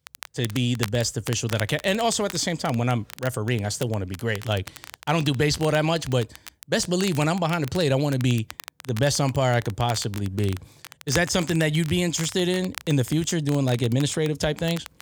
to be the best official that I can. And also at the same time, when I'm refereeing, I still want to be great. Like, I don't do baseball that much, but best believe when I'm behind the plate, I want to be the best umpire I could possibly be. Is that something that you'd be interested in in the future, doing like administrative type things?